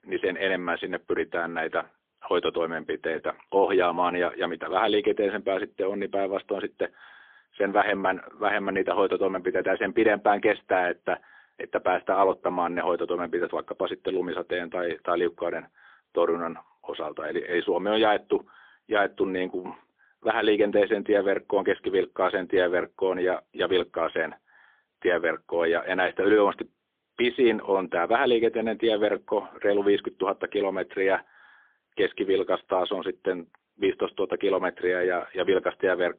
niin sen enemmän sinne pyritään näitä hoitotoimenpiteitä ohjaamaan ja, ja mitä vähän liikenteisempää sitten on, niin päinvastoin sitten sen vähemmän, vähemmän, niitä hoitotoimenpiteitä ja sen pidempään kestää, että, että päästään aloittamaan ne hoitotoimenpiteet vaikkapa sitten lumisateen tai, tai liukkauden torjunnan osalta. Eli, eli Suomi on jaettu, jaettu niin kuin vähän tieverkkoon, keskivilkkaaseen tieverkkoon ja, ja vilkkaaseen tieverkkoon ja, ja, näistä yliomasti Pisin on tämä vähäliikenteinen tieverkko, reilu 50 000 kilometriä, keskivilkastaa taas on sitten 15 000 kilometriä ja, ja